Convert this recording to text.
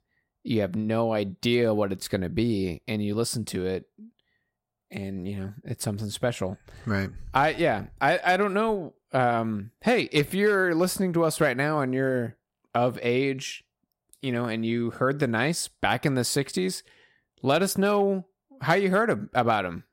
you have no idea what it's going to be, and you listen to it, and you know it's something special, right? I yeah, I I don't know. Um, Hey, if you're listening to us right now and you're of age, you know, and you heard the Nice back in the '60s, let us know how you heard about them.